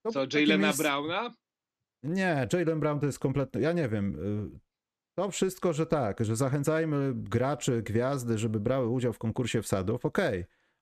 To co Jaylena jest... Browna? Nie, Jaylen Brown to jest kompletny... Ja nie wiem. To wszystko, że tak, że zachęcajmy graczy, gwiazdy, żeby brały udział w konkursie wsadów, ok,